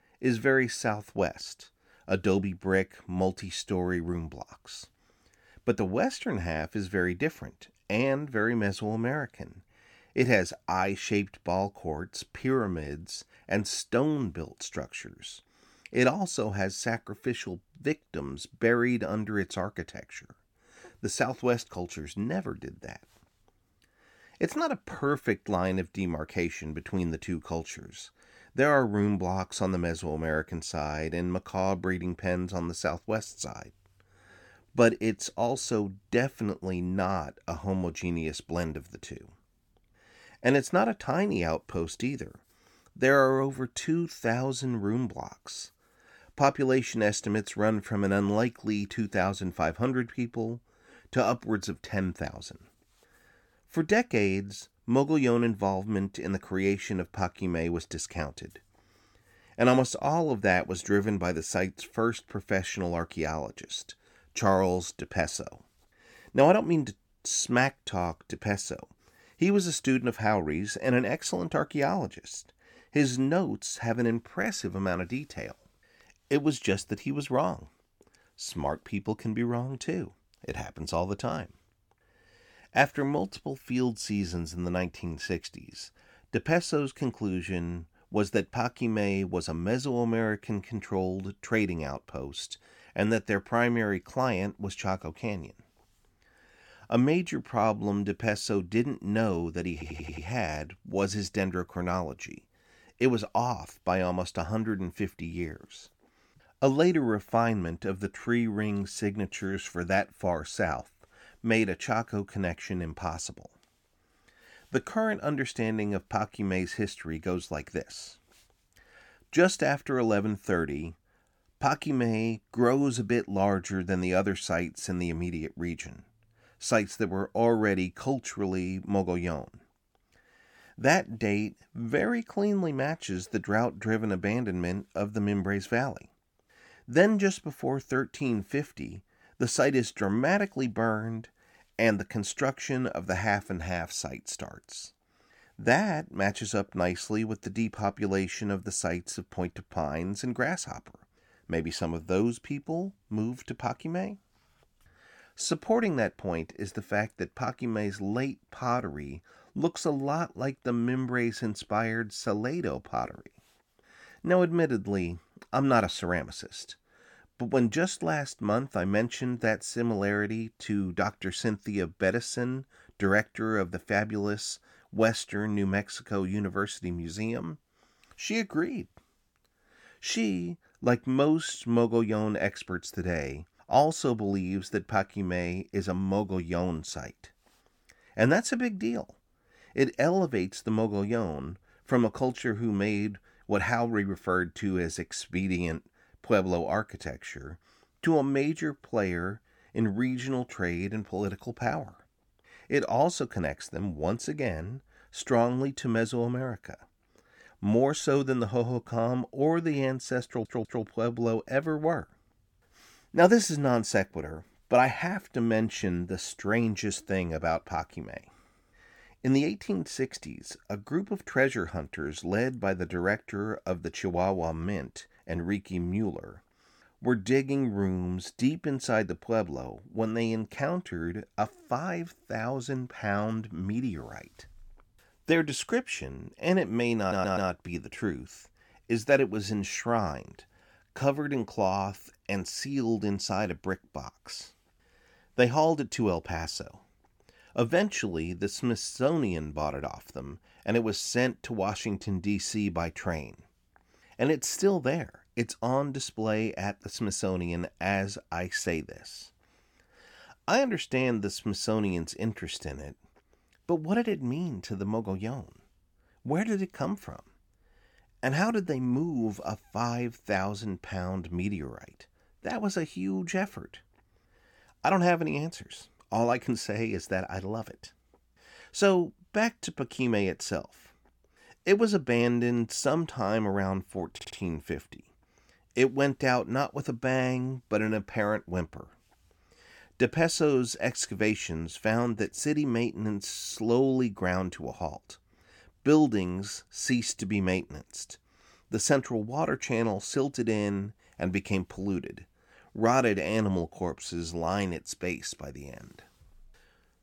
is very southwest. Adobe brick, multi-story room blocks. But the western half is very different, and very Mesoamerican. It has eye-shaped ball courts, pyramids, and stone-built structures. It also has sacrificial victims buried under its architecture. The Southwest cultures never did that. It's not a perfect line of demarcation between the two cultures. There are room blocks on the Mesoamerican side and macaw breeding pens on the southwest side. But it's also definitely not a homogeneous blend of the two. And it's not a tiny outpost either. There are over 2,000 room blocks. Population estimates run from an unlikely 2,500 people to upwards of 10,000. For decades, Mogollon involvement in the creation of Pakime was discounted. And almost all of that was driven by the site's first professional archaeologist, Charles De Pesso. Now, I don't mean to smack talk De Pesso. He was a student of Howry's and an excellent archaeologist. His notes have an impressive amount of detail. It was just that he was wrong. Smart people can be wrong, too, it happens all the time. After multiple field seasons in the 1960s, De Pesso's conclusion was that Pakime was a Mesoamerican controlled trading outpost and that their primary client was Chaco Canyon. A major problem De Pesso didn't know that he had was his dendrochronology. It was off by almost 150 years. A later refinement of the tree ring signatures for that far south made a Chaco connection impossible. The current understanding of Pakime's history goes like this. Just after 1130, Pakime grows a bit larger than the other sites in the immediate region, sites that were already culturally Mogollon. That date very cleanly matches the drought-driven abandonment of the Mimbres Valley. Then, just before 1350, the site is dramatically burned, and the construction of the half and half site starts. That matches up nicely with the depopulation of the sites of Point of Pines and Grasshopper. Maybe some of those people moved to Pacime? Supporting that point is the fact that Pacime's late pottery looks a lot like the mimbres inspired Salado pottery. Now, admittedly, I'm not a ceramicist. But when just last month I mentioned that similarity to Dr. Cynthia Bettison, director of the fabulous Western New Mexico University Museum, she agreed. She, like most Mogollon experts today, also believes that Pakime is a Mogollon site. And that's a big deal. It elevates the Mogollon from a culture who made what Howry referred to as expedient, Pueblo architecture to a major player in regional trade and political power. It also connects them, once again, strongly to Mesoamerica, more so than the Hohokam or the ancestral Pueblo ever were. Now this is non sequitur, but I have to mention the strangest thing about Pakime. In the eighteen sixties, a group of treasure hunters led by the director of the Chihuahua Mint, Enrique Mueller, were digging rooms deep inside the pueblo when they encountered a five thousand pound meteorite. their description and it may not be the truth is that it was enshrined covered in cloth and sealed inside a brick box they hauled it to el paso eventually the smithsonian bought it off them and it was sent to washington d c by train and it's still there it's on display at the smithsonian as i say this." i understand the smithsonian's interest in it. but what did it mean to the mogollon? where did it come from? and how did they move a five thousand pound meteorite? that was a huge effort. i don't have any answers. all i can say is that i love it. so back to pakime itself. it was abandoned sometime around 1450. It went out not with a bang, but an apparent whimper. De Pesso's excavations found that city maintenance slowly ground to a halt. Buildings ceased to be maintained. The central water channel silted in and became polluted. Rotted animal corpses line its base by the end.